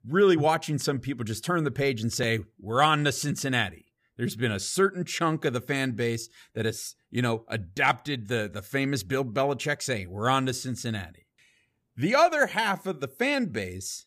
Really watching some people just turn the page and say, we're on to Cincinnati there's been a certain chunk of the fan base that has you know adopted the, the famous bill belichick say, we're on to cincinnati the other half of the fan base